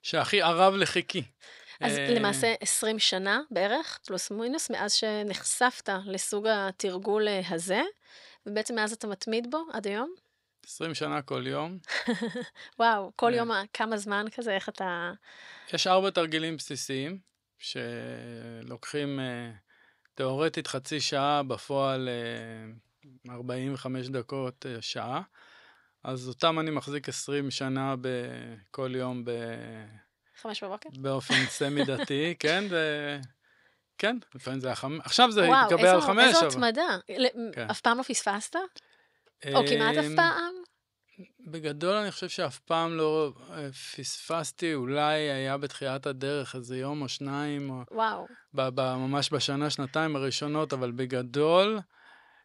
שהכי ערב לחיקי. אז אה... למעשה 20 שנה בערך, פלוס מינוס, מאז שנחשפת לסוג התרגול הזה, ובעצם מאז אתה מתמיד בו עד היום? 20 שנה כל יום. וואו, כל אה... יום כמה זמן כזה, איך אתה... יש ארבע תרגילים בסיסיים שלוקחים... תאורטית חצי שעה, בפועל אה, 45 דקות אה, שעה. אז אותם אני מחזיק 20 שנה בכל יום ב... חמש בבוקר? באופן סמי דתי, כן, ו... כן, לפעמים זה היה חמש... עכשיו זה... וואו, איזו, על חמש. וואו, איזו התמדה. אף פעם לא פספסת? או כמעט אף פעם? אף... בגדול אני חושב שאף פעם לא פספסתי, אולי היה בתחילת הדרך איזה יום או שניים, וואו. ממש בשנה, שנתיים הראשונות, אבל בגדול